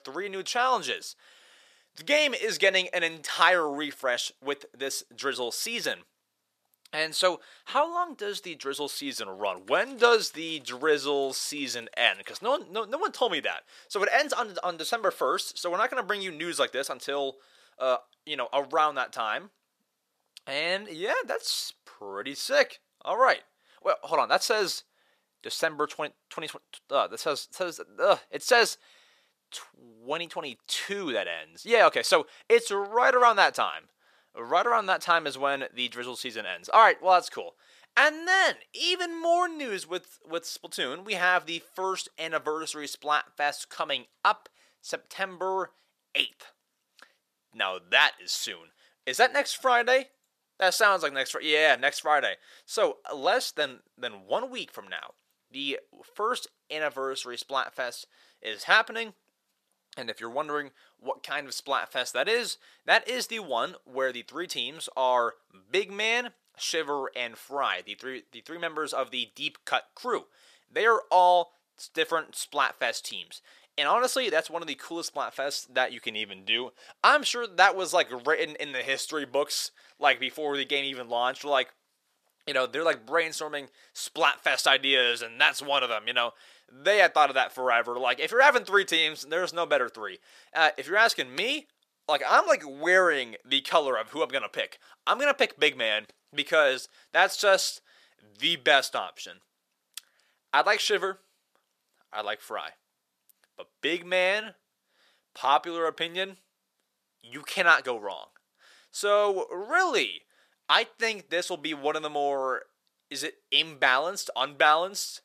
three new challenges the game is getting an entire refresh with this drizzle season and so how long does the drizzle season run when does the drizzle season end because no, no, no one told me that so it ends on, on december 1st so we're not going to bring you news like this until uh, you know around that time and yeah, that's pretty sick. All right. Well, hold on. That says December twenty twenty. Uh, that says says. Uh, it says twenty twenty two. That ends. Yeah. Okay. So it's right around that time. Right around that time is when the drizzle season ends. All right. Well, that's cool. And then even more news with with Splatoon. We have the first anniversary Splatfest coming up September eighth. Now that is soon. Is that next Friday? That sounds like next Yeah, next Friday. So less than than one week from now, the first anniversary Splatfest is happening. And if you're wondering what kind of Splatfest that is, that is the one where the three teams are Big Man, Shiver, and Fry. The three the three members of the Deep Cut Crew. They are all different Splatfest teams. And honestly, that's one of the coolest Splatfests that you can even do. I'm sure that was like written in the history books, like before the game even launched. Like, you know, they're like brainstorming SplatFest ideas, and that's one of them. You know, they had thought of that forever. Like, if you're having three teams, there's no better three. Uh, if you're asking me, like, I'm like wearing the color of who I'm gonna pick. I'm gonna pick Big Man because that's just the best option. I like Shiver. I like Fry. But, big man, popular opinion, you cannot go wrong. So, really, I think this will be one of the more, is it imbalanced, unbalanced,